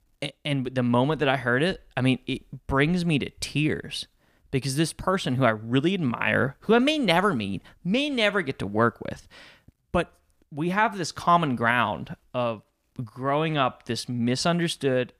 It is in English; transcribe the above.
and the moment that I heard it, I mean it brings me to tears. Because this person who I really admire, who I may never meet, may never get to work with, but we have this common ground of growing up this misunderstood,